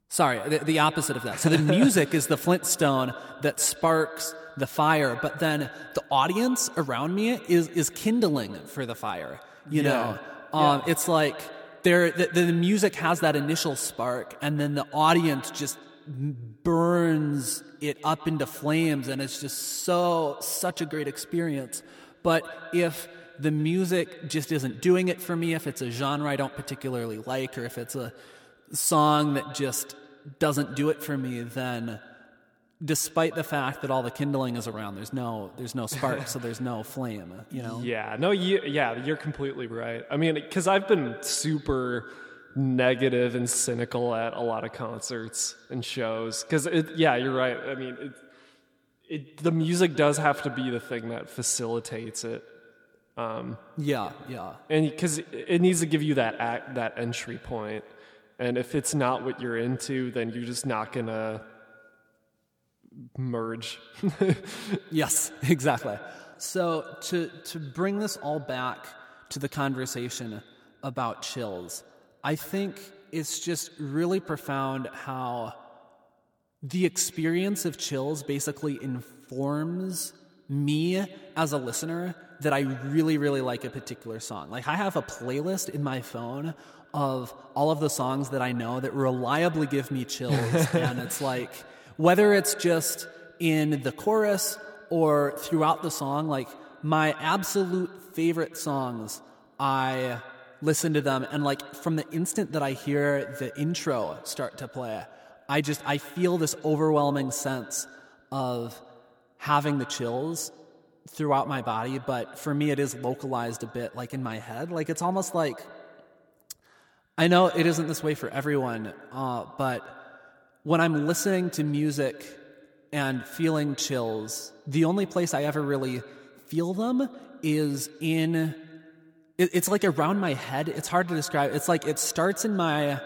Sorry, the opposite of that. So the music is the Flintstone that sparks the fire, but then the audience around me is is kindling for the fire. You yeah. know, um, yeah. it's like there the, the music has that initial spark, and then the audience just burns it up into flames, and it's just so such a great experience. But if the music just isn't doing it for me, if it's a genre I don't particularly like, or if it's a song that just doesn't do it for me. Then, despite the fact that all the kindling is around, there's no, there's no spark, so there's no flame. You know? Yeah. No. You. Yeah. You're completely right. I mean, because I've been super negative and cynical at a lot of concerts and shows. Because it. Yeah, you're right. I mean, it, it. The music does have to be the thing that facilitates it. Um. Yeah. Yeah. And because it needs to give you that act that entry point and if it's not what you're into then you're just not going to merge yes exactly so to to bring this all back to the conversation about chills i think it's just really profound how the experience of chills basically informs me as a listener that i really really like a particular song like i have a playlist in my phone of all of the songs that i know that reliably give me chills and it's like whether it's just in the chorus or throughout the song like my absolute favorite songs i listen to them and like from the instant that i hear the intro start to play i just i feel this overwhelming sense of Having the chills throughout my body, but for me, it is localized a bit, like in my head. Like, it's almost like I know it isn't this way for everyone, uh, but when I'm listening to music and feeling chills, the only place I ever really feel them is in it, it's like around my head. It's hard to describe. It's like it starts in my